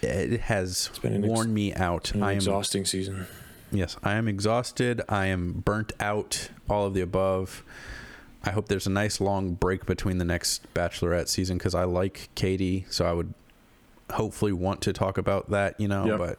it has it's been an ex- worn me out. I'm exhausting I am, season. Yes, I am exhausted. I am burnt out. All of the above. I hope there's a nice long break between the next Bachelorette season cuz I like Katie, so I would hopefully want to talk about that, you know, yep. but